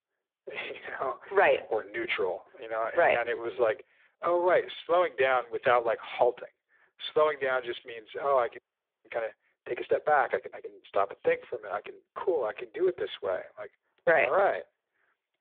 you know, right or neutral, you know. And, right. and it was like, oh, right, slowing down without like halting. Slowing down just means oh, I can kind of take a step back. I can I can stop and think for a minute. I can cool. I can do it this way. Like right, all right